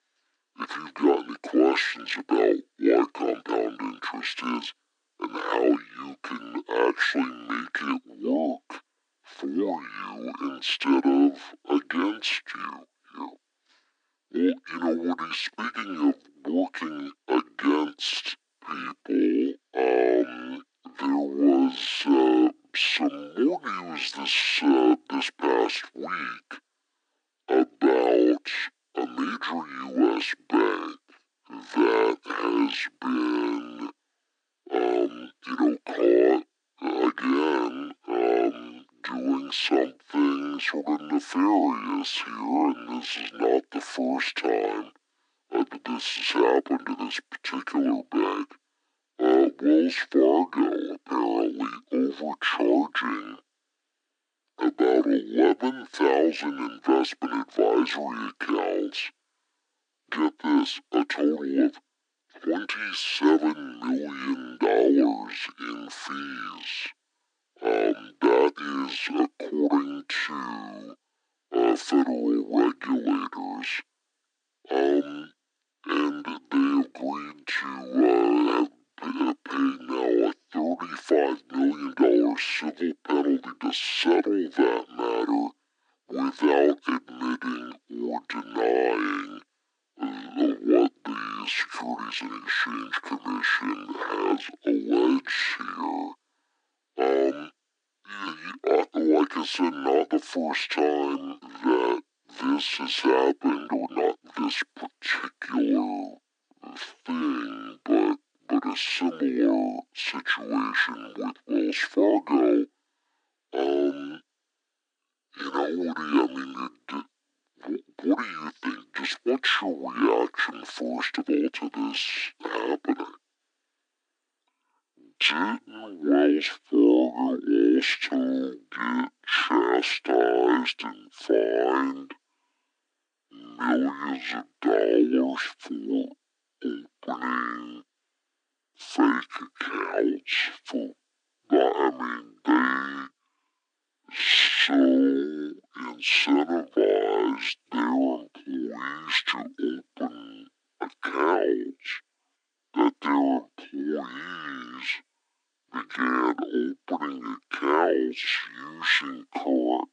if you've got any questions about what compound interest is and how you can actually make it work for you instead of against you here well you know what he's speaking of working against people um, there was uh, some more news this uh, this past week about a major us bank that has been um, you know, caught again um, doing something sort of nefarious here. And this is not the first time uh, that this has happened to this particular bank. Uh, Wells Fargo apparently overcharging about 11,000 investment advisory accounts. Get this, a total of $27 million in fees. Um, that is according to uh, federal regulators. Um, and they agreed to uh, have p- paid now a $35 million civil penalty to settle that matter. Without admitting or denying what the Securities and Exchange Commission has alleged here, um, like I said, not the first time that this has happened, or not this particular thing, but but a similar situation with Wells Fargo. Um, you know, Woody. I mean, what do you think? Just what's your reaction first of all to this happening? Didn't Wells Fargo also get chastised and fined millions of dollars for opening? fake accounts for i mean they so incentivized their employees to open accounts that their employees began opening accounts using current